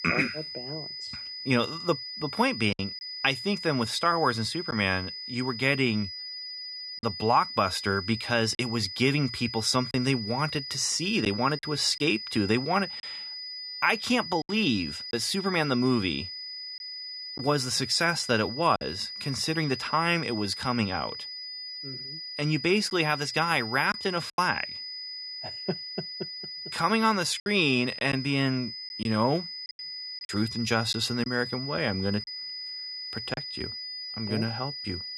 the balance. You know the the point being. I think then with Star Wars and Superman, you were getting the blockbuster because it was giving people something they wanted to see. They wanted to escape to. They wanted. I can't believe that Superman, the movie, was the success that it was, considering the time it was coming out. Mm-hmm. And you basically have this guy wrapped in a flag coming on the screen and being, you know, truth and justice in the American way. I'm going to protect you i'm yeah. gonna help you